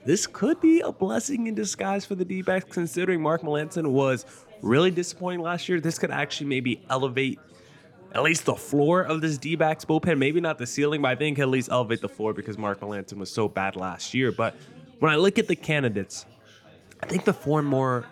this could be a blessing in disguise for the D-backs considering Mark Melanson was really disappointing last year. This could actually maybe elevate at least the floor of this D-backs bullpen, maybe not the ceiling, but I think at least elevate the floor because Mark Melanson was so bad last year. But when I look at the candidates... I think the four more